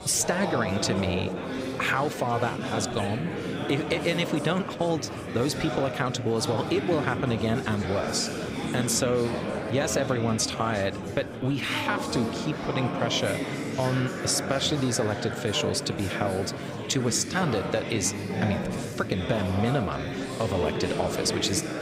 staggering to me how far that has gone if, and if we don't hold those people accountable as well it will happen again and worse and so yes everyone's tired but we have to keep putting pressure on especially these elected officials to be held to a standard that is I mean, the freaking bare minimum of elected office, which is